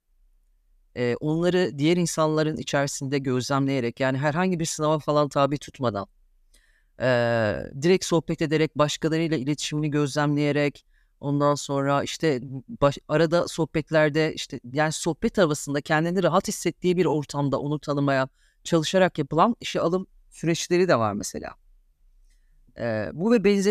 e, onları diğer insanların içerisinde gözlemleyerek yani herhangi bir sınava falan tabi tutmadan ee, direkt sohbet ederek başkalarıyla iletişimini gözlemleyerek ondan sonra işte baş, arada sohbetlerde işte yani sohbet havasında kendini rahat hissettiği bir ortamda onu tanımaya çalışarak yapılan işe alım süreçleri de var mesela. Ee, bu ve